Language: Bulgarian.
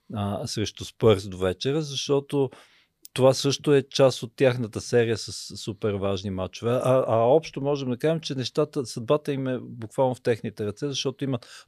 а, срещу спърс до вечера, защото това също е част от тяхната серия с супер важни мачове. А, а общо можем да кажем, че нещата, съдбата им е буквално в техните ръце, защото имат